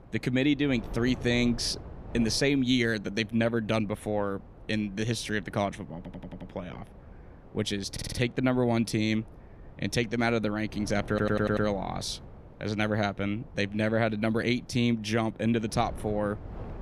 the committee doing three things in the same year that they've never done before in the history of the college football playoff, which is take the number one team and take them out of the rankings after a loss. Has never happened. They've never had a number eight team jump into the top four